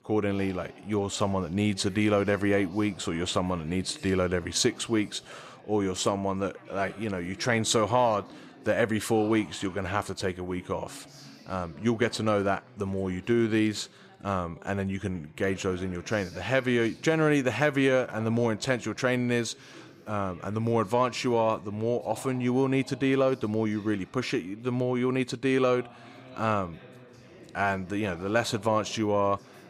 Like you're someone that needs a deload every eight weeks, or you're someone that needs to deload every six weeks, or you're someone that like you know you train so hard that every four weeks you're going to have to take a week off. Um, you'll get to know that the more you do these, um, and then you can gauge those in your training. The heavier, generally, the heavier and the more intense your training is, um, and the more advanced you are, the more often you will need to deload. The more you really push it, the more you'll need to deload. Um, and the, you know, the less advanced you are,